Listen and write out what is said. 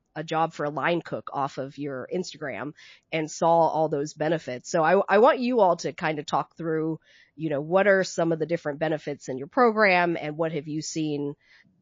a job for a line cook off of your Instagram and saw all those benefits. So, I, I want you all to kind of talk through, you know, what are some of the different benefits in your program and what have you seen